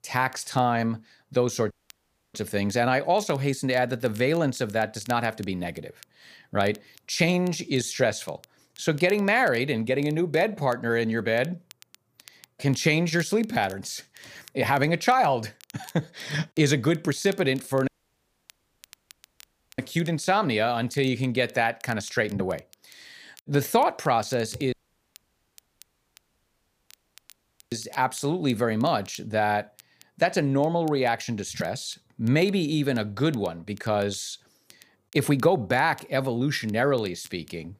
tax time, those sorts of things. And I also hasten to add that the valence of that does not have to be negative, right? Change is stressful. So getting married and getting a new bed partner in your bed can change your sleep patterns. Having a child is a good precipitant for an acute insomnia until you can get that kind of straightened away. The thought process is absolutely very much that that's a normal reaction to stress, maybe even a good one, because if we go back, evolutionarily speaking,